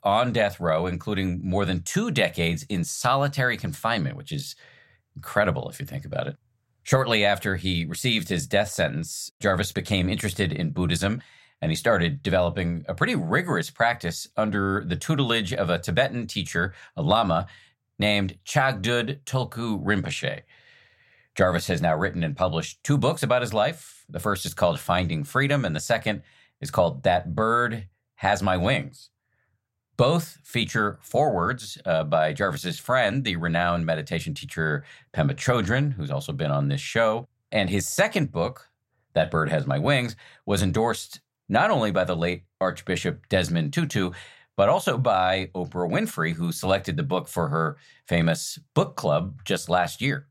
on death row including more than two decades in solitary confinement which is incredible if you think about it shortly after he received his death sentence jarvis became interested in buddhism and he started developing a pretty rigorous practice under the tutelage of a tibetan teacher a lama named chagdud tolku rinpoche jarvis has now written and published two books about his life the first is called finding freedom and the second is called That Bird Has My Wings both feature forwards uh, by Jarvis's friend the renowned meditation teacher Pema Chodron who's also been on this show and his second book That Bird Has My Wings was endorsed not only by the late archbishop Desmond Tutu but also by Oprah Winfrey who selected the book for her famous book club just last year